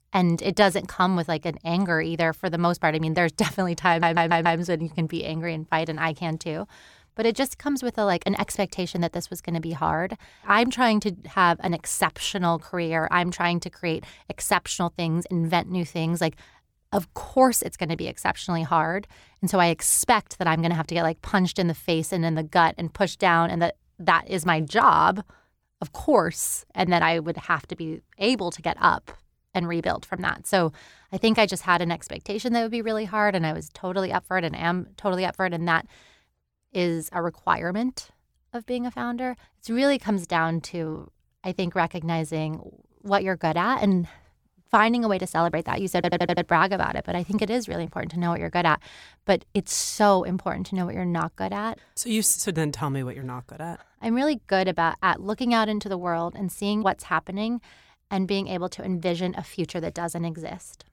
and it doesn't come with like an anger either for the most part. I mean there's definitely times when you can be angry and fight and I can too. But it just comes with a like an expectation that this was going to be hard. I'm trying to have an exceptional career. I'm trying to create exceptional things, invent new things. Like of course it's going to be exceptionally hard. And so I expect that I'm going to have to get like punched in the face and in the gut and pushed down and that that is my job. Of course, and that I would have to be able to get up and rebuild from that. So I think I just had an expectation that it would be really hard, and I was totally up for it and am totally up for it. And that is a requirement of being a founder. It really comes down to, I think, recognizing what you're good at and finding a way to celebrate that you said brag about it but i think it is really important to know what you're good at but it's so important to know what you're not good at so you so then tell me what you're not good at i'm really good about at looking out into the world and seeing what's happening and being able to envision a future that doesn't exist